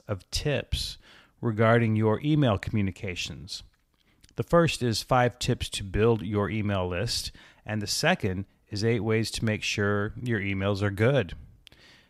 of tips regarding your email communications. The first is five tips to build your email list, and the second is eight ways to make sure your emails are good.